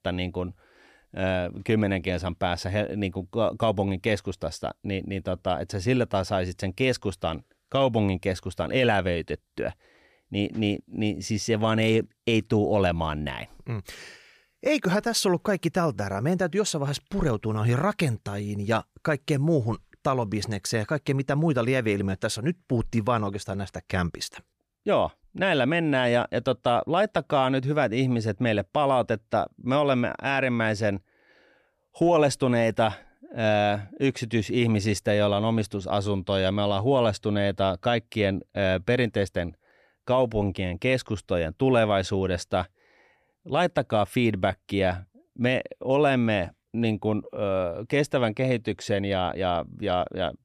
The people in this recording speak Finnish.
niin kuin, äh, kymmenen kielsan päässä he, niin kuin kaupungin keskustasta, niin, niin tota, että sillä tavalla saisit sen keskustan, kaupungin keskustan eläveytettyä, niin, niin, niin siis se vaan ei, ei tule olemaan näin. Mm. Eiköhän tässä ollut kaikki tältä erää. Meidän täytyy jossain vaiheessa pureutua noihin rakentajiin ja kaikkeen muuhun talobisnekseen ja kaikkeen mitä muita ilmiöitä tässä on. Nyt puhuttiin vain oikeastaan näistä kämpistä. Joo. Näillä mennään. ja, ja tota, Laittakaa nyt, hyvät ihmiset, meille palautetta. Me olemme äärimmäisen huolestuneita ö, yksityisihmisistä, joilla on omistusasuntoja. Me ollaan huolestuneita kaikkien ö, perinteisten kaupunkien keskustojen tulevaisuudesta. Laittakaa feedbackia. Me olemme. Niin kuin, ö, kestävän kehityksen ja, ja, ja, ja